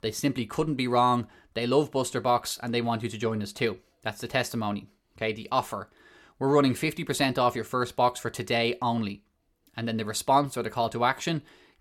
they simply couldn't be wrong. They love Buster Box and they want you to join us too. That's the testimony. Okay, the offer. We're running 50% off your first box for today only. And then the response or the call to action,